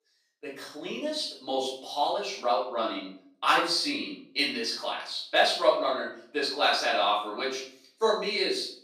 the cleanest most polished route running i've seen in this class best route runner this class had to offer which for me is